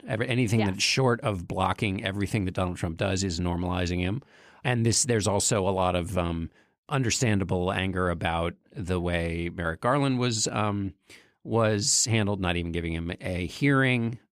Ever, anything yeah. that's short of blocking everything that Donald Trump does is normalizing him. And this, there's also a lot of, um, Understandable anger about the way Merrick Garland was um, was handled. Not even giving him a hearing.